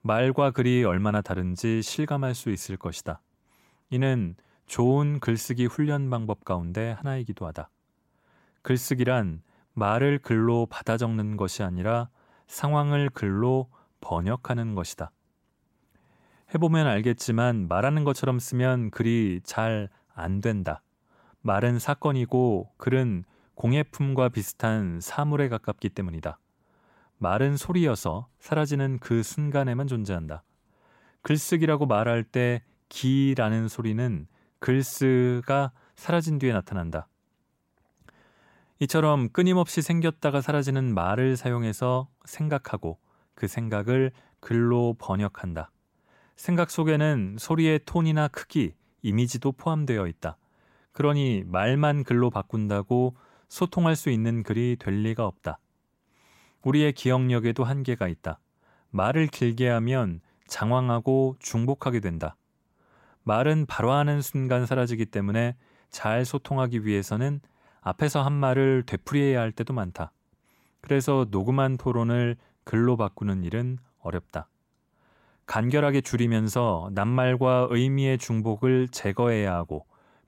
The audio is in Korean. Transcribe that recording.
말과 글이 얼마나 다른지 실감할 수 있을 것이다. 이는 좋은 글쓰기 훈련 방법 가운데 하나이기도 하다. 글쓰기란 말을 글로 받아 적는 것이 아니라 상황을 글로 번역하는 것이다. 해보면 알겠지만 말하는 것처럼 쓰면 글이 잘안 된다. 말은 사건이고 글은 공예품과 비슷한 사물에 가깝기 때문이다. 말은 소리여서 사라지는 그 순간에만 존재한다. 글쓰기라고 말할 때, 기 라는 소리는 글쓰가 사라진 뒤에 나타난다. 이처럼 끊임없이 생겼다가 사라지는 말을 사용해서 생각하고 그 생각을 글로 번역한다. 생각 속에는 소리의 톤이나 크기, 이미지도 포함되어 있다. 그러니 말만 글로 바꾼다고 소통할 수 있는 글이 될 리가 없다. 우리의 기억력에도 한계가 있다. 말을 길게 하면 장황하고 중복하게 된다. 말은 발화하는 순간 사라지기 때문에 잘 소통하기 위해서는 앞에서 한 말을 되풀이해야 할 때도 많다. 그래서 녹음한 토론을 글로 바꾸는 일은 어렵다. 간결하게 줄이면서 낱말과 의미의 중복을 제거해야 하고